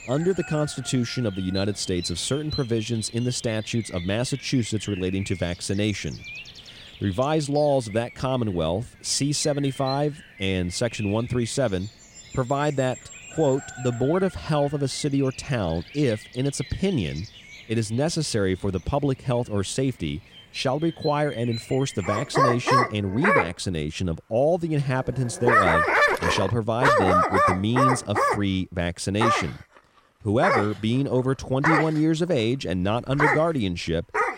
under the Constitution of the United States of certain provisions in the statutes of Massachusetts relating to vaccination. The revised laws of that Commonwealth, C 75 and Section 137, provide that, quote, the Board of Health of a city or town, if, in its opinion, it is necessary for the public health or safety, shall require and enforce the vaccination and revaccination of all the inhabitants thereof. And shall provide them with the means of free vaccination. Whoever, being over 21 years of age and not under guardianship,